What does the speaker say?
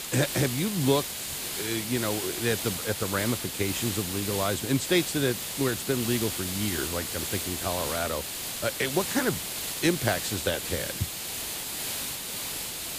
Have you looked, uh, you know, at the at the ramifications of legalization in states that where it's been legal for years, like I'm thinking Colorado? uh, What kind of impacts has that had